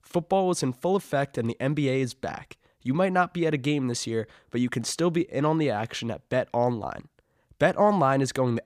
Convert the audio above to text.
Football is in full effect, and the NBA is back. You might not be at a game this year, but you can still be in on the action at Bet Online. Bet Online is going the